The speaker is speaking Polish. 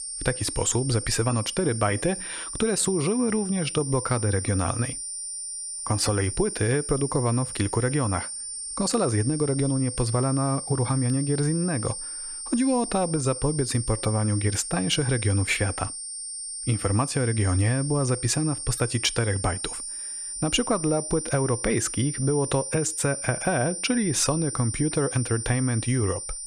W taki sposób zapisywano 4 bajty, które służyły również do blokady regionalnej. Konsole i płyty produkowano w kilku regionach. Konsola z jednego regionu nie pozwala na uruchamianie gier z innego. Chodziło o to, aby zapobiec importowaniu gier z tańszych regionów świata. Informacja o regionie była zapisana w postaci czterech bajtów. Na przykład dla płyt europejskich było to SCEE, czyli Sony Computer Entertainment Europe.